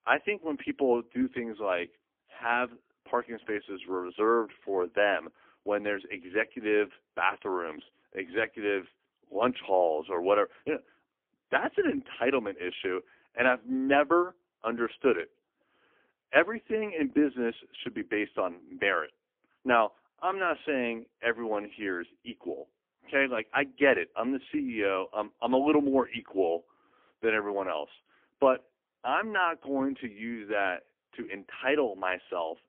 i think when people do things like have parking spaces reserved for them when there's executive bathrooms executive lunch halls or whatever you know that's an entitlement issue and i've never understood it everything in business should be based on merit now i'm not saying everyone here is equal okay like i get it i'm the ceo I'm, I'm a little more equal than everyone else but i'm not going to use that to entitle myself